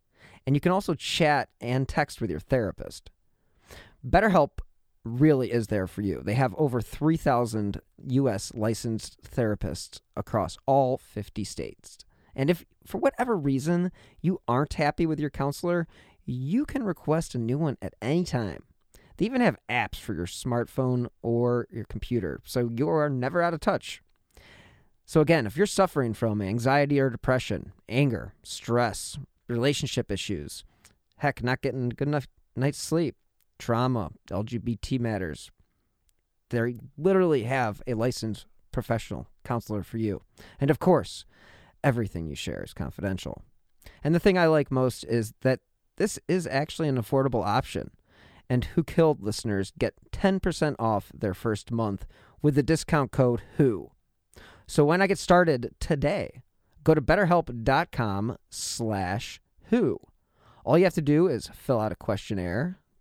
and you can also chat and text with your therapist. BetterHelp really is there for you. They have over 3000 US licensed therapists across all 50 states. And if for whatever reason you aren't happy with your counselor, you can request a new one at any time. They even have apps for your smartphone or your computer, so you're never out of touch. So again, if you're suffering from anxiety or depression, anger, stress, relationship issues, heck not getting good enough nights sleep, trauma lgbt matters they literally have a licensed professional counselor for you and of course everything you share is confidential and the thing i like most is that this is actually an affordable option and who killed listeners get 10% off their first month with the discount code who so when i get started today go to betterhelp.com slash who all you have to do is fill out a questionnaire